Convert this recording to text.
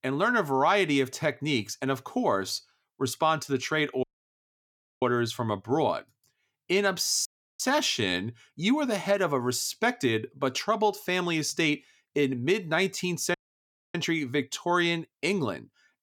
and learn a variety of techniques and of course respond to the trade orders from abroad in obsession you are the head of a respected but troubled family estate in mid 19th century Victorian England